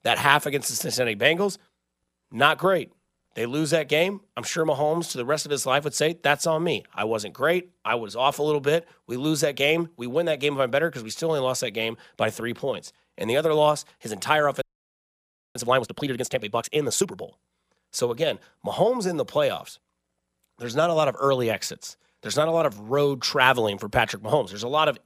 that half against the Cincinnati Bengals, not great. They lose that game. I'm sure Mahomes, to the rest of his life, would say, That's on me. I wasn't great. I was off a little bit. We lose that game. We win that game if I'm better because we still only lost that game by three points. And the other loss, his entire offensive line was depleted against Tampa Bay Bucks in the Super Bowl. So again, Mahomes in the playoffs, there's not a lot of early exits. There's not a lot of road traveling for Patrick Mahomes. There's a lot of